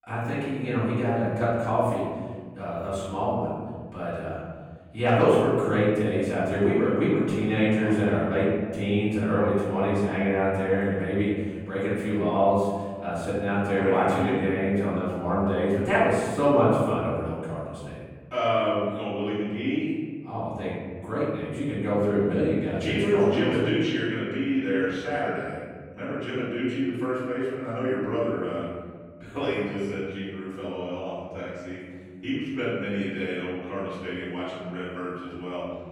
I think he, you know, he got a cup of coffee, uh, a small one. But uh, yeah, those were great days out there. We were we were teenagers oh. in our late. Teens and early 20s, hanging out there and maybe breaking a few laws, uh, sitting out there breaking watching the games on those warm days. But that was so much fun over at Old Cardinal Stadium. Uh, you know, Willie McGee. Oh, they had great names. You can go through a million guys. Gene Vince Roof and Jim are going to be there Saturday. Remember Jim Meducci, the first baseman? I know your brother, uh, Billy, just said Gene Roof, LOL, on the taxi. He, he spent many a day at Old Cardinal Stadium watching the Redbirds as well.